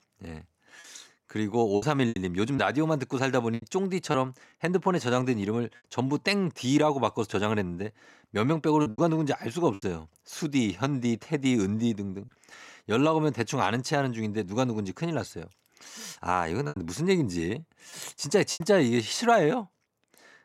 예. 그리고 5311님, 요즘 라디오만 듣고 살다 보니 쫑디처럼 핸드폰에 저장된 이름을 전부 땡디라고 바꿔서 저장을 했는데 몇명 빼고는 누가 누군지 알 수가 없어요. 수디, 현디, 테디, 은디 등등. 연락오면 대충 아는 체 하는 중인데 누가 누군지 큰일 났어요. 아, 이건 무슨 얘기인지. 진짜, 진짜 이게 실화예요